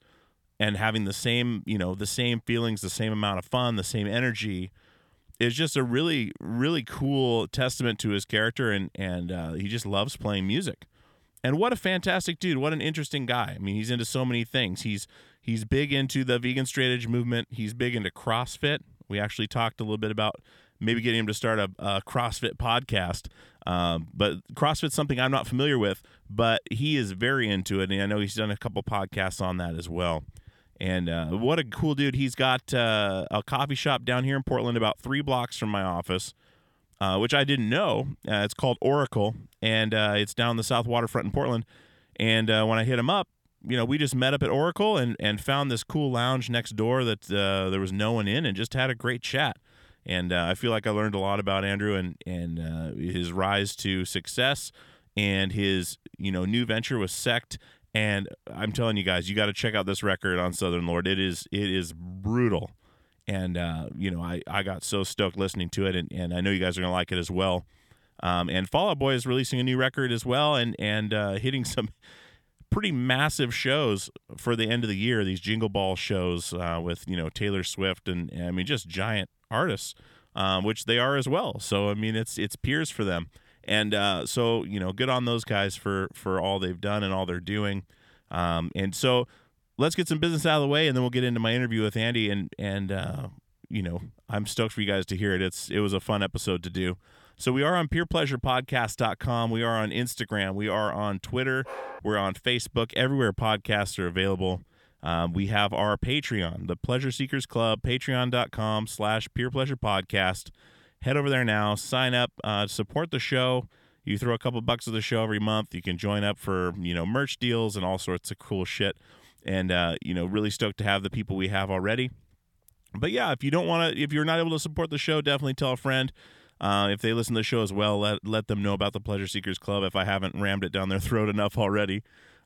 and having the same, you know, the same feelings, the same amount of fun, the same energy is just a really, really cool testament to his character and, and uh, he just loves playing music. and what a fantastic dude, what an interesting guy. i mean, he's into so many things. he's he's big into the vegan straight edge movement. he's big into crossfit. we actually talked a little bit about maybe getting him to start a, a crossfit podcast. Um, but crossfit's something i'm not familiar with. but he is very into it. and i know he's done a couple podcasts on that as well and uh, what a cool dude he's got uh, a coffee shop down here in portland about three blocks from my office uh, which i didn't know uh, it's called oracle and uh, it's down the south waterfront in portland and uh, when i hit him up you know we just met up at oracle and, and found this cool lounge next door that uh, there was no one in and just had a great chat and uh, i feel like i learned a lot about andrew and, and uh, his rise to success and his you know new venture with sect and I'm telling you guys, you got to check out this record on Southern Lord. It is it is brutal. And, uh, you know, I, I got so stoked listening to it. And, and I know you guys are going to like it as well. Um, and Fallout Boy is releasing a new record as well and and uh, hitting some pretty massive shows for the end of the year these jingle ball shows uh, with, you know, Taylor Swift and, and I mean, just giant artists, um, which they are as well. So, I mean, it's it's peers for them. And uh, so you know, good on those guys for for all they've done and all they're doing. Um, and so let's get some business out of the way and then we'll get into my interview with Andy and and uh, you know I'm stoked for you guys to hear it. It's it was a fun episode to do. So we are on com. we are on Instagram, we are on Twitter, we're on Facebook, everywhere podcasts are available. Um, we have our Patreon, the Pleasure Seekers Club, Patreon.com slash Pure Pleasure Podcast. Head over there now. Sign up, uh, support the show. You throw a couple bucks at the show every month. You can join up for you know merch deals and all sorts of cool shit. And uh, you know, really stoked to have the people we have already. But yeah, if you don't want to, if you're not able to support the show, definitely tell a friend. Uh, if they listen to the show as well, let let them know about the Pleasure Seekers Club. If I haven't rammed it down their throat enough already.